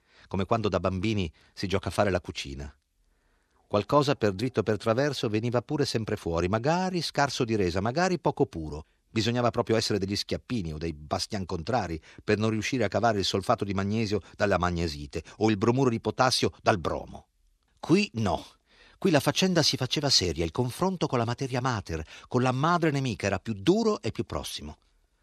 come quando da bambini si gioca a fare la cucina qualcosa per dritto e per traverso veniva pure sempre fuori magari scarso di resa magari poco puro bisognava proprio essere degli schiappini o dei bastian contrari per non riuscire a cavare il solfato di magnesio dalla magnesite o il bromuro di potassio dal bromo qui no qui la faccenda si faceva seria il confronto con la materia mater con la madre nemica era più duro e più prossimo